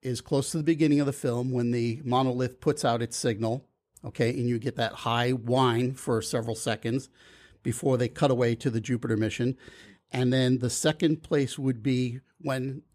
is close to the beginning of the film when the monolith puts out its signal, okay, and you get that high whine for several seconds before they cut away to the Jupiter mission. And then the second place would be when